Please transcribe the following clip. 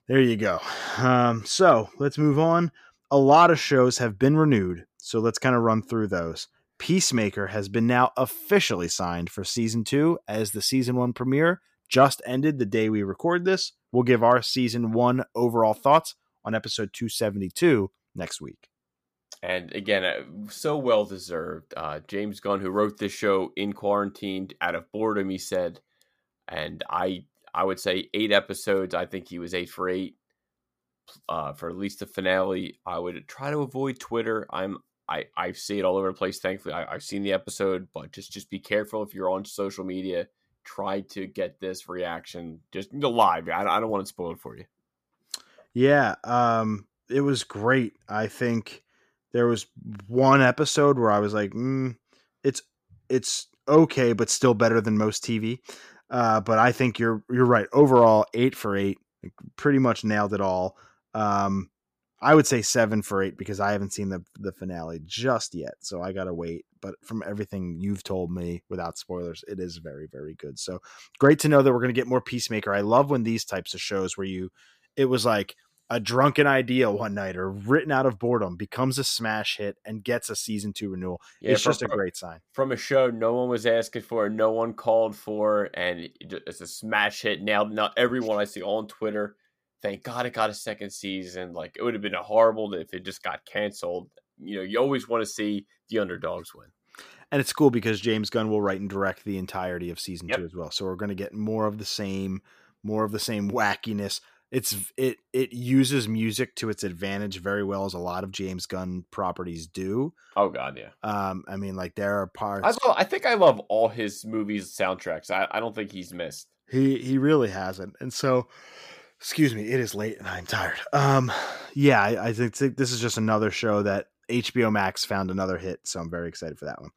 There you go. Um, so let's move on. A lot of shows have been renewed. So let's kind of run through those. Peacemaker has been now officially signed for season two as the season one premiere. Just ended the day we record this. We'll give our season one overall thoughts on episode two seventy two next week. And again, so well deserved. Uh, James Gunn, who wrote this show, in quarantined out of boredom, he said. And i I would say eight episodes. I think he was eight for eight. Uh, for at least the finale, I would try to avoid Twitter. I'm I I've it all over the place. Thankfully, I, I've seen the episode, but just just be careful if you're on social media. Try to get this reaction just live. I, I don't want to spoil it for you. Yeah. Um, it was great. I think there was one episode where I was like, mm, it's, it's okay, but still better than most TV. Uh, but I think you're, you're right. Overall, eight for eight, like, pretty much nailed it all. Um, I would say seven for eight because I haven't seen the, the finale just yet. So I got to wait. But from everything you've told me without spoilers, it is very, very good. So great to know that we're going to get more Peacemaker. I love when these types of shows where you, it was like a drunken idea one night or written out of boredom becomes a smash hit and gets a season two renewal. Yeah, it's from, just a great sign. From a show no one was asking for, no one called for, and it's a smash hit. Now, not everyone I see all on Twitter. Thank God it got a second season. Like, it would have been horrible if it just got canceled. You know, you always want to see the underdogs win. And it's cool because James Gunn will write and direct the entirety of season two as well. So we're going to get more of the same, more of the same wackiness. It's it it uses music to its advantage very well as a lot of James Gunn properties do. Oh, God, yeah. Um, I mean, like, there are parts. I I think I love all his movie's soundtracks. I, I don't think he's missed. He he really hasn't. And so. Excuse me, it is late and I'm tired. Um Yeah, I, I think, think this is just another show that HBO Max found another hit, so I'm very excited for that one.